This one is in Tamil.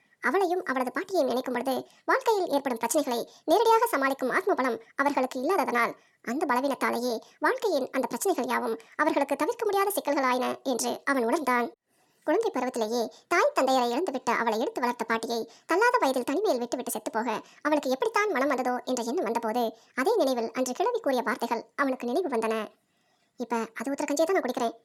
அவளையும் அவளது பாட்டியையும் நினைக்கும் பொழுது வாழ்க்கையில் ஏற்படும் பிரச்சனைகளை நேரடியாக சமாளிக்கும் ஆத்ம பலம் அவர்களுக்கு இல்லாததனால் அந்த பலவீனத்தாலேயே வாழ்க்கையின் அந்த பிரச்சனைகள் யாவும் அவர்களுக்கு தவிர்க்க முடியாத சிக்கல்களாயின என்று அவன் உணர்ந்தான் குழந்தை பருவத்திலேயே தாய் தந்தையரை இழந்துவிட்ட அவளை எடுத்து வளர்த்த பாட்டியை தள்ளாத வயதில் தனிமையில் விட்டுவிட்டு செத்துப்போக அவளுக்கு எப்படித்தான் மனம் வந்ததோ என்ற எண்ணம் வந்தபோது அதே நினைவில் அன்று கிழவி கூறிய வார்த்தைகள் அவனுக்கு நினைவு வந்தன இப்போ அது உத்தர கஞ்சியை தான் நான்